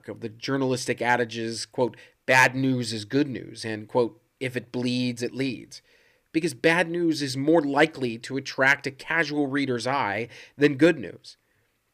of the journalistic adages, quote, bad news is good news, and quote, if it bleeds, it leads. Because bad news is more likely to attract a casual reader's eye than good news.